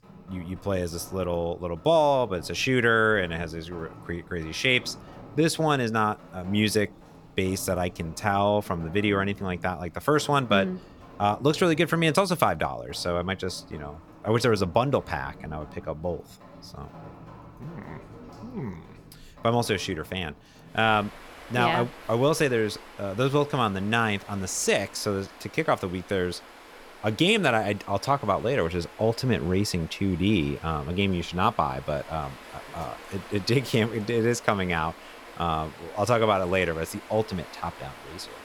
you you play as this little little ball but it's a shooter and it has these r- crazy shapes this one is not a music base that I can tell from the video or anything like that like the first one but mm-hmm. uh looks really good for me it's also five dollars so I might just you know I wish there was a bundle pack and I would pick up both so mm. Hmm. But I'm also a shooter fan. Um, now yeah. I, I will say there's uh, those both come on the ninth, on the sixth. So to kick off the week, there's a game that I, I'll talk about later, which is Ultimate Racing 2D, um, a game you should not buy, but um, uh, it, it, did came, it did it is coming out. Uh, I'll talk about it later. but It's the Ultimate Top Down Racer.